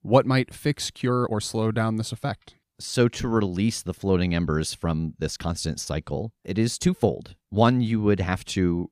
What might fix, cure, or slow down this effect? So, to release the floating embers from this constant cycle, it is twofold. One, you would have to